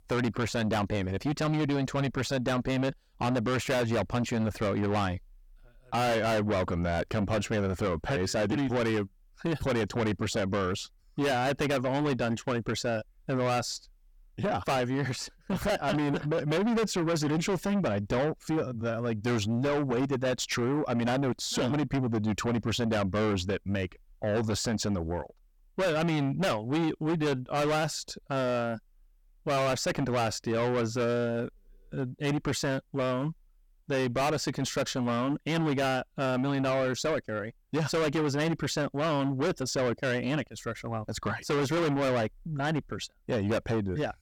thirty percent down payment. If you tell me you're doing twenty percent down payment on the burr strategy, I'll punch you in the throat. You're lying. I, I welcome that. Come punch me in the throat. Pace I do plenty of plenty of twenty percent bursts. Yeah, I think I've only done 20% in the last yeah. five years. I mean, maybe that's a residential thing, but I don't feel that like there's no way that that's true. I mean, I know so no. many people that do 20% down burrs that make all the sense in the world. Well, I mean, no, we, we did our last, uh, well, our second to last deal was an 80% loan. They brought us a construction loan, and we got a million dollars seller carry. Yeah. So like it was an eighty percent loan with a seller carry and a construction loan. That's great. So it was really more like ninety percent. Yeah, you got paid to.